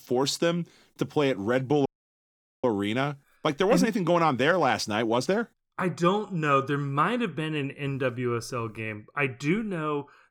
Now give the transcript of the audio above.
force them to play at Red Bull Arena? Like there wasn't and- anything going on there last night, was there? I don't know. There might have been an NWSL game. I do know